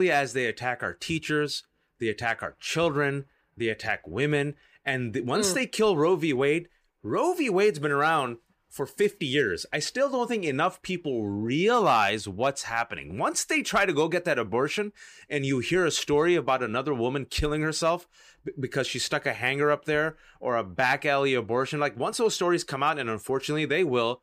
as they attack our teachers, they attack our children, they attack women. And th- once mm-hmm. they kill Roe v. Wade, Roe v. Wade's been around for 50 years, i still don't think enough people realize what's happening. once they try to go get that abortion and you hear a story about another woman killing herself because she stuck a hanger up there or a back alley abortion, like once those stories come out, and unfortunately they will,